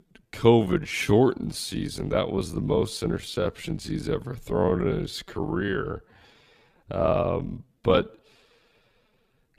COVID shortened season. That was the most interceptions he's ever thrown in his career. Um, but